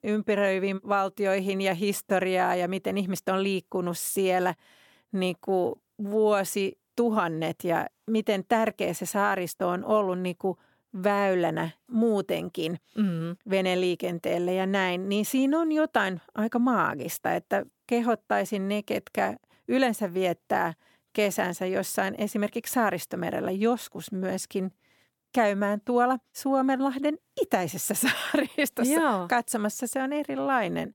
ympäröiviin valtioihin ja historiaa ja miten ihmiset on liikkunut siellä niin vuosi tuhannet ja miten tärkeä se saaristo on ollut niin kuin väylänä muutenkin mm-hmm. veneliikenteelle ja näin, niin siinä on jotain aika maagista, että kehottaisin ne, ketkä yleensä viettää kesänsä jossain esimerkiksi saaristomerellä joskus myöskin käymään tuolla Suomenlahden Itäisessä saaristossa Joo. katsomassa se on erilainen